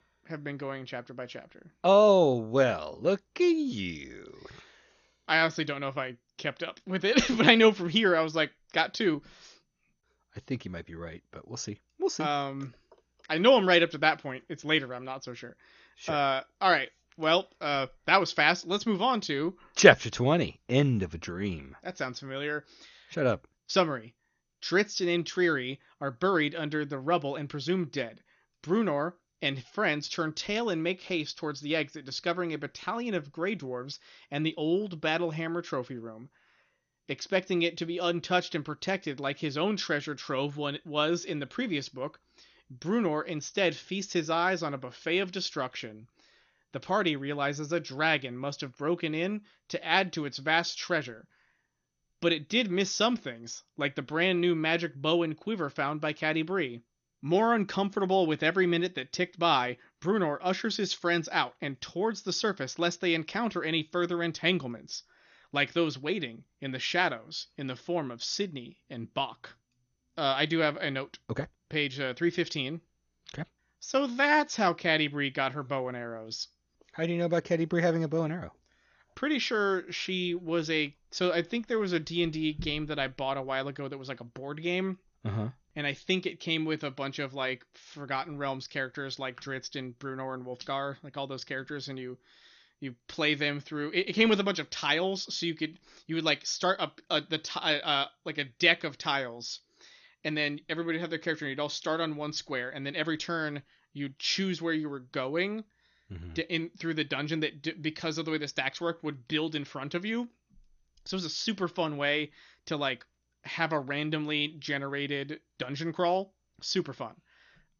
Have been going chapter by chapter. Oh well, look at you. I honestly don't know if I kept up with it, but I know from here I was like got two. I think you might be right, but we'll see. We'll see. Um, I know I'm right up to that point. It's later. I'm not so sure. sure. Uh, All right. Well, uh, that was fast. Let's move on to chapter twenty. End of a dream. That sounds familiar. Shut up. Summary: Trist and Entiri are buried under the rubble and presumed dead. Brunor. And friends turn tail and make haste towards the exit, discovering a battalion of grey dwarves and the old Battlehammer trophy room. Expecting it to be untouched and protected like his own treasure trove when it was in the previous book, Brunor instead feasts his eyes on a buffet of destruction. The party realizes a dragon must have broken in to add to its vast treasure. But it did miss some things, like the brand new magic bow and quiver found by Caddy Bree. More uncomfortable with every minute that ticked by, Brunor ushers his friends out and towards the surface lest they encounter any further entanglements, like those waiting in the shadows in the form of Sidney and Bach. Uh I do have a note. Okay. Page uh, three fifteen. Okay. So that's how Caddy Bree got her bow and arrows. How do you know about Caddy Bree having a bow and arrow? Pretty sure she was a so I think there was a D&D game that I bought a while ago that was like a board game. Uh-huh and i think it came with a bunch of like forgotten realms characters like Dritz and brunor and wolfgar like all those characters and you you play them through it, it came with a bunch of tiles so you could you would like start up a, the t- uh, like a deck of tiles and then everybody had their character and you'd all start on one square and then every turn you'd choose where you were going mm-hmm. to, in through the dungeon that d- because of the way the stacks work would build in front of you so it was a super fun way to like have a randomly generated dungeon crawl, super fun.